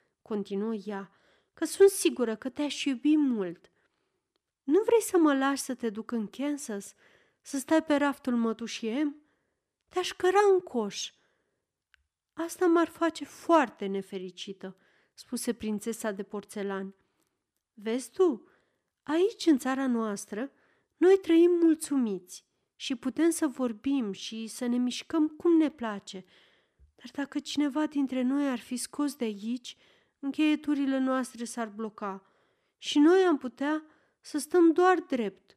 continuă ea, că sunt sigură că te-aș iubi mult. Nu vrei să mă lași să te duc în Kansas, să stai pe raftul mătușiem? Te-aș căra în coș. Asta m-ar face foarte nefericită, spuse prințesa de porțelan. Vezi tu, aici, în țara noastră, noi trăim mulțumiți și putem să vorbim și să ne mișcăm cum ne place, dar dacă cineva dintre noi ar fi scos de aici, încheieturile noastre s-ar bloca și noi am putea să stăm doar drept